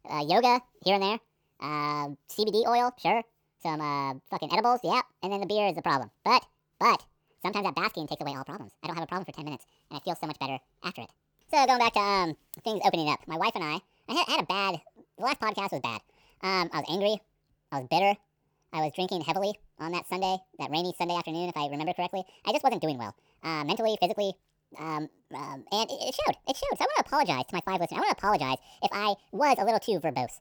Uh, yoga here and there. Uh, CBD oil, sure. Some uh, fucking edibles, yeah. And then the beer is the problem. But, but sometimes that basking takes away all problems. I don't have a problem for 10 minutes and I feel so much better after it. So going back to um, things opening up, my wife and I, I had, I had a bad, the last podcast was bad. Um, I was angry I was bitter I was drinking heavily on that Sunday that rainy Sunday afternoon if I remember correctly I just wasn't doing well uh, mentally physically um, um, and it, it showed it showed so I want to apologize to my five listeners I want to apologize if I was a little too verbose